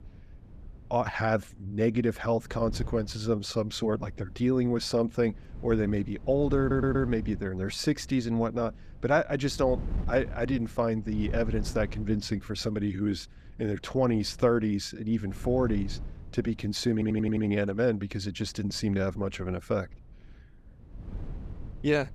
have negative health consequences of some sort, like they're dealing with something, or they may be older, maybe they're in their 60s and whatnot. But I, I just don't, I, I didn't find the evidence that convincing for somebody who is in their 20s, 30s, and even 40s to be consuming NMN because it just didn't seem to have much of an effect. Yeah,